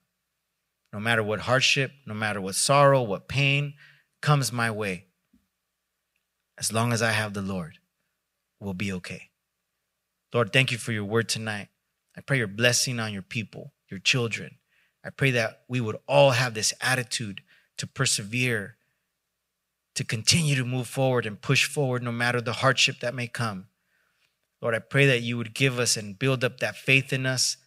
no matter what hardship, no matter what sorrow, what pain comes my way. As long as I have the Lord, we'll be okay. Lord, thank you for your word tonight. I pray your blessing on your people, your children. I pray that we would all have this attitude to persevere, to continue to move forward and push forward no matter the hardship that may come. Lord, I pray that you would give us and build up that faith in us,